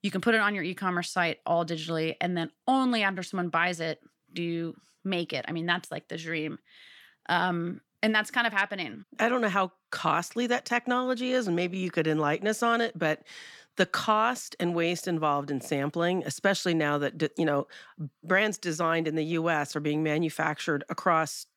You can put it on your e commerce site all digitally. And then only after someone buys it do you make it. I mean, that's like the dream. Um, and that's kind of happening i don't know how costly that technology is and maybe you could enlighten us on it but the cost and waste involved in sampling especially now that you know brands designed in the us are being manufactured across